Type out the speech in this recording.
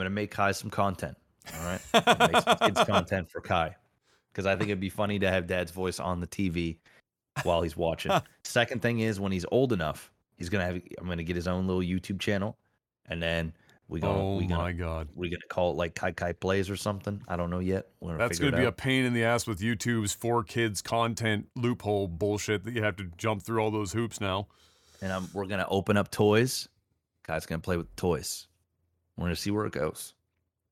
make Kai some content. All right. It's content for Kai because I think it'd be funny to have Dad's voice on the TV while he's watching. Second thing is when he's old enough, he's gonna have. I'm gonna get his own little YouTube channel, and then. We gonna, oh we gonna, my God! We gonna call it like Kai Kai plays or something? I don't know yet. We're gonna That's gonna be out. a pain in the ass with YouTube's for kids content loophole bullshit that you have to jump through all those hoops now. And I'm, we're gonna open up toys. Kai's gonna play with toys. We're gonna see where it goes.